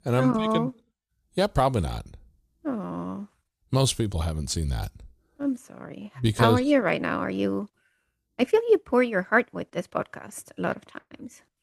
and I'm Aww. thinking Yeah, probably not. Aww. Most people haven't seen that. I'm sorry. Because How are you right now? Are you I feel you pour your heart with this podcast a lot of times.